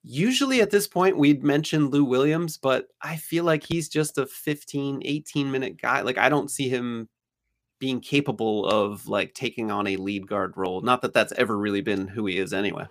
Usually at this point, we'd mention Lou Williams, but I feel like he's just a 15, 18 minute guy. Like I don't see him being capable of like taking on a lead guard role. Not that that's ever really been who he is anyway.